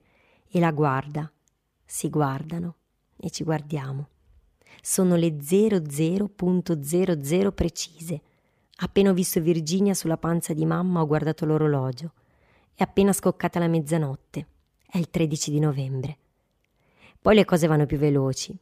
e la guarda, si guardano e ci guardiamo. Sono le 00.00 precise. Appena ho visto Virginia sulla panza di mamma ho guardato l'orologio. È appena scoccata la mezzanotte. È il 13 di novembre. Poi le cose vanno più veloci.